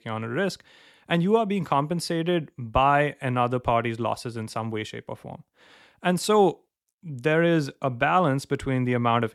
on a risk and you are being compensated by another party's losses in some way shape or form and so there is a balance between the amount of